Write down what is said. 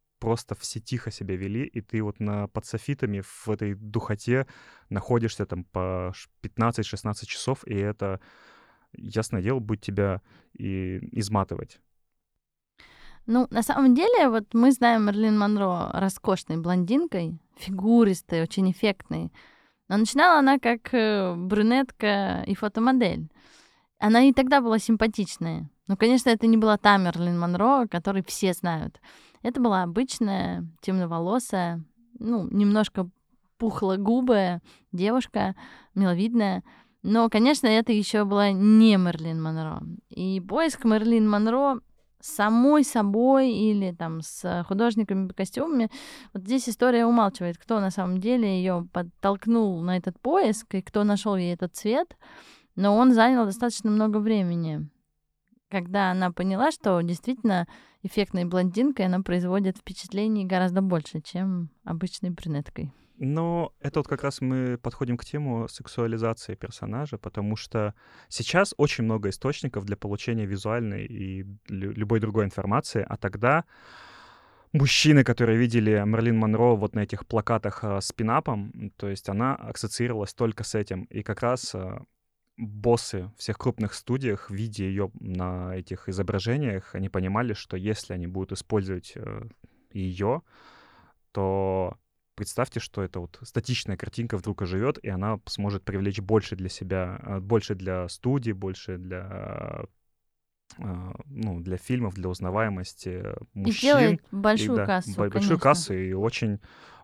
просто все тихо себя вели, и ты вот на, под софитами в этой духоте находишься там по 15-16 часов, и это, ясно дело, будет тебя и изматывать. Ну, на самом деле, вот мы знаем Мерлин Монро роскошной блондинкой, фигуристой, очень эффектной. Но начинала она как брюнетка и фотомодель. Она и тогда была симпатичная. Ну, конечно, это не была та Мерлин Монро, которую все знают. Это была обычная, темноволосая, ну, немножко пухлогубая девушка, миловидная. Но, конечно, это еще была не Мерлин Монро. И поиск Мерлин Монро самой собой или там с художниками по костюмам. Вот здесь история умалчивает, кто на самом деле ее подтолкнул на этот поиск и кто нашел ей этот цвет. Но он занял достаточно много времени, когда она поняла, что действительно эффектной блондинкой она производит впечатление гораздо больше, чем обычной брюнеткой. Но это вот как раз мы подходим к тему сексуализации персонажа, потому что сейчас очень много источников для получения визуальной и любой другой информации, а тогда мужчины, которые видели Мерлин Монро вот на этих плакатах с пинапом, то есть она ассоциировалась только с этим, и как раз боссы всех крупных студиях, видя ее на этих изображениях, они понимали, что если они будут использовать ее, то... Представьте, что эта вот статичная картинка вдруг оживет, и она сможет привлечь больше для себя, больше для студии, больше для, ну, для фильмов, для узнаваемости, мужчин. И сделать большую и, да, кассу. Большую конечно. кассу, и очень